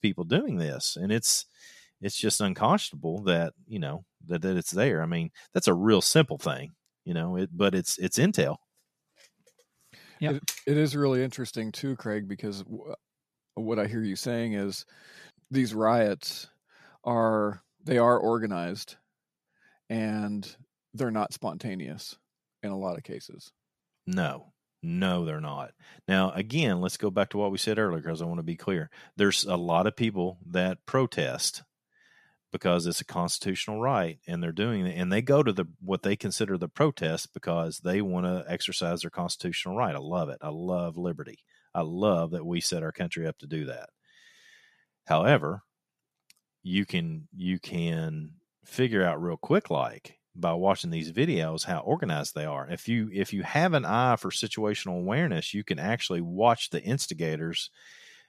people doing this and it's it's just unconscionable that you know that, that it's there i mean that's a real simple thing you know it, but it's it's intel yeah it, it is really interesting too craig because w- what i hear you saying is these riots are they are organized and they're not spontaneous in a lot of cases no no they're not now again let's go back to what we said earlier because i want to be clear there's a lot of people that protest because it's a constitutional right and they're doing it and they go to the what they consider the protest because they want to exercise their constitutional right. I love it. I love liberty. I love that we set our country up to do that. However, you can you can figure out real quick like by watching these videos how organized they are. If you if you have an eye for situational awareness, you can actually watch the instigators